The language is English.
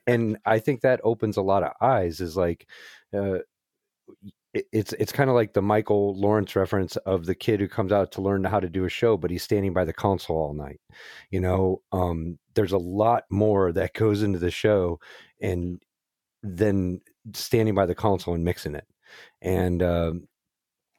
and I think that opens a lot of eyes. Is like, uh. It's it's kind of like the Michael Lawrence reference of the kid who comes out to learn how to do a show, but he's standing by the console all night. You know, um, there's a lot more that goes into the show, and then standing by the console and mixing it, and